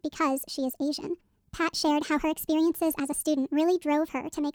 because she is Asian. Pat shared how her experiences as a student really drove her to